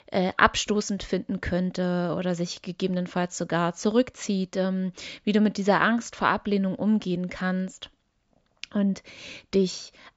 abstoßend finden könnte oder sich gegebenenfalls sogar zurückzieht. Äh, wie du mit dieser Angst vor Ablehnung umgehen kannst und dich